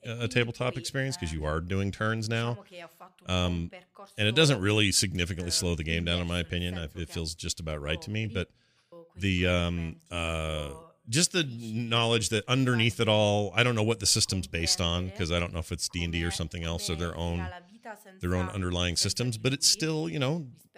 a, a tabletop experience. Cause you are doing turns now. Um, and it doesn't really significantly slow the game down in my opinion. I, it feels just about right to me, but the, um, uh, just the knowledge that underneath it all, I don't know what the system's based on. Cause I don't know if it's D and D or something else or their own, their own underlying systems, but it's still, you know,